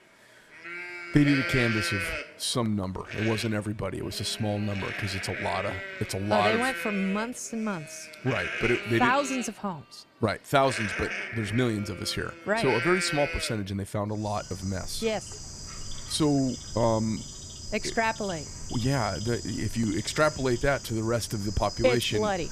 They did a canvas of some number. It wasn't everybody, it was a small number because it's a lot of, it's a lot oh, They of, went for months and months. Right. But it, they thousands did, of homes. Right. Thousands, but there's millions of us here. Right. So a very small percentage, and they found a lot of mess. Yes. So, um, Extrapolate. Yeah, the, if you extrapolate that to the rest of the population,